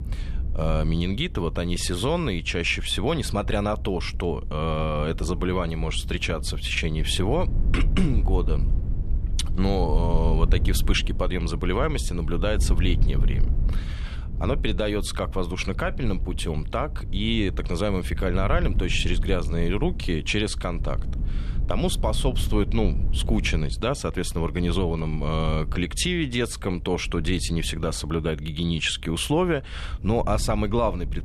менингиты. Вот они сезонные, и чаще всего, несмотря на то, что это заболевание может встречаться в течение всего года, но вот такие вспышки подъема заболеваемости наблюдаются в летнее время оно передается как воздушно-капельным путем, так и так называемым фекально-оральным, то есть через грязные руки, через контакт. Тому способствует ну, скучность, да, соответственно, в организованном э, коллективе детском, то, что дети не всегда соблюдают гигиенические условия. Ну, а самой главной